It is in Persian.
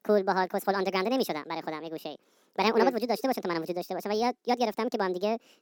کول با باحال کس خول نمی شدم برای خودم یه گوشه ای. برای هم اونا م. باید وجود داشته باشن تا منم وجود داشته باشم و یاد،, یاد, گرفتم که با هم دیگه